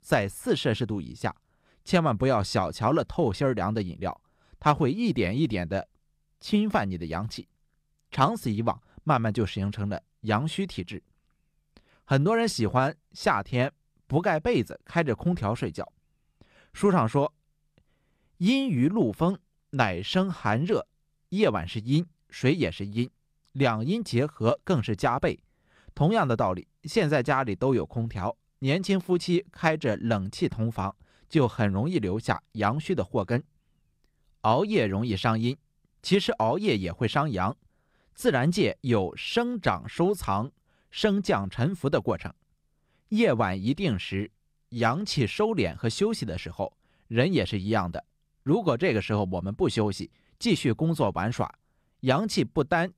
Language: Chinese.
在四摄氏度以下。千万不要小瞧了透心凉的饮料，它会一点一点的侵犯你的阳气，长此以往。慢慢就形成了阳虚体质。很多人喜欢夏天不盖被子，开着空调睡觉。书上说，阴雨露风乃生寒热，夜晚是阴，水也是阴，两阴结合更是加倍。同样的道理，现在家里都有空调，年轻夫妻开着冷气同房，就很容易留下阳虚的祸根。熬夜容易伤阴，其实熬夜也会伤阳。自然界有生长、收藏、升降、沉浮的过程。夜晚一定时，阳气收敛和休息的时候，人也是一样的。如果这个时候我们不休息，继续工作、玩耍，阳气不单